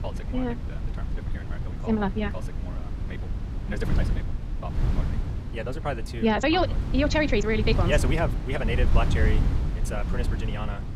call it—sycamore. Yeah. I think the, the term is different here in America. We call similar. Uh, yeah, we call sycamore uh, maple and there's different types of maple soft maple hard maple yeah those are probably the two yeah so your, your cherry trees are really big ones yeah so we have, we yeah. have a native black cherry it's uh, prunus yeah. virginiana